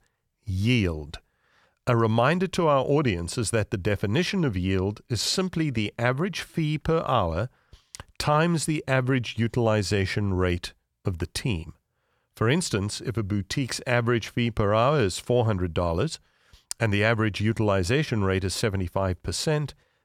yield. A reminder to our audience is that the definition of yield is simply the average fee per hour times the average utilization rate of the team. For instance, if a boutique's average fee per hour is $400 and the average utilization rate is